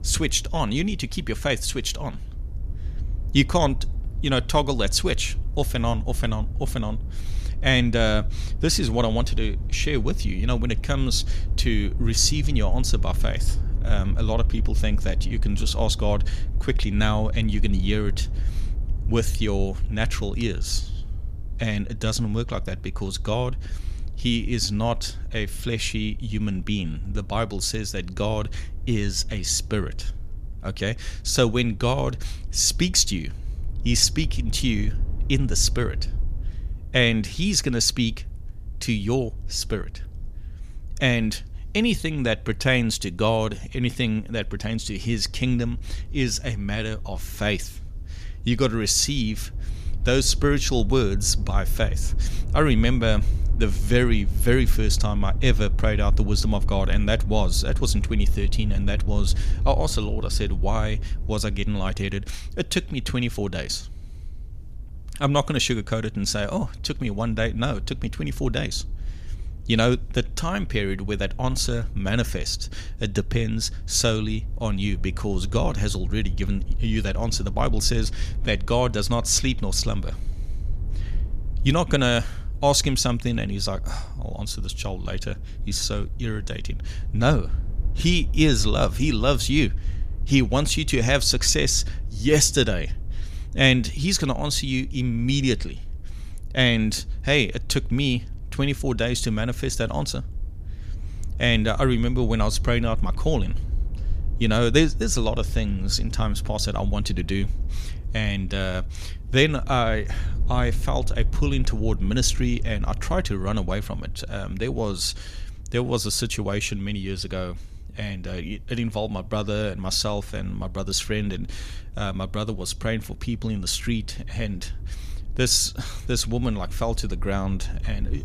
switched on. You need to keep your faith switched on. You can't you know toggle that switch off and on, off and on, off and on. And uh, this is what I wanted to share with you. you know when it comes to receiving your answer by faith, um, a lot of people think that you can just ask God quickly now and you're going to hear it with your natural ears. and it doesn't work like that because God, he is not a fleshy human being. The Bible says that God is a spirit. Okay, so when God speaks to you, He's speaking to you in the spirit, and He's going to speak to your spirit. And anything that pertains to God, anything that pertains to His kingdom, is a matter of faith. You've got to receive those spiritual words by faith. I remember. The very, very first time I ever prayed out the wisdom of God, and that was that was in 2013, and that was I asked the Lord. I said, "Why was I getting light headed?" It took me 24 days. I'm not going to sugarcoat it and say, "Oh, it took me one day." No, it took me 24 days. You know the time period where that answer manifests. It depends solely on you because God has already given you that answer. The Bible says that God does not sleep nor slumber. You're not going to. Ask him something, and he's like, oh, I'll answer this child later. He's so irritating. No, he is love. He loves you. He wants you to have success yesterday. And he's going to answer you immediately. And hey, it took me 24 days to manifest that answer. And uh, I remember when I was praying out my calling, you know, there's, there's a lot of things in times past that I wanted to do. And uh, then I i felt a pulling toward ministry and i tried to run away from it um, there was there was a situation many years ago and uh, it involved my brother and myself and my brother's friend and uh, my brother was praying for people in the street and this this woman like fell to the ground and,